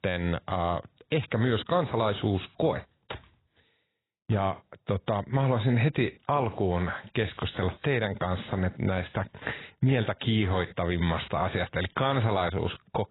äh, ehkä myös kansalaisuuskoetta. Ja tota, mä haluaisin heti alkuun keskustella teidän kanssa näistä mieltä kiihoittavimmasta asiasta, eli